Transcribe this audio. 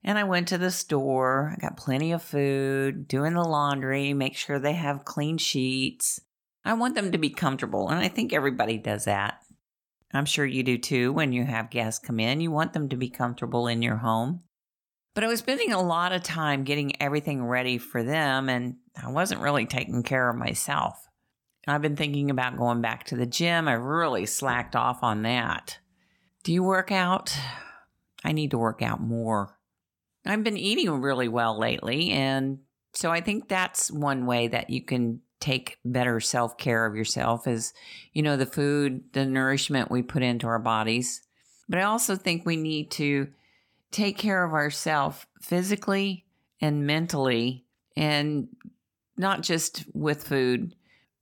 And I went to the store, I got plenty of food, doing the laundry, make sure they have clean sheets. I want them to be comfortable, and I think everybody does that. I'm sure you do too when you have guests come in. You want them to be comfortable in your home. But I was spending a lot of time getting everything ready for them, and I wasn't really taking care of myself. I've been thinking about going back to the gym. I really slacked off on that. Do you work out? I need to work out more. I've been eating really well lately, and so I think that's one way that you can take better self-care of yourself is you know the food the nourishment we put into our bodies but i also think we need to take care of ourselves physically and mentally and not just with food